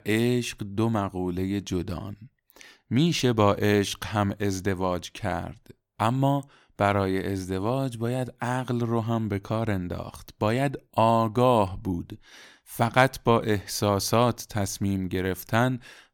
عشق دو مقوله جدان میشه با عشق هم ازدواج کرد اما برای ازدواج باید عقل رو هم به کار انداخت باید آگاه بود فقط با احساسات تصمیم گرفتن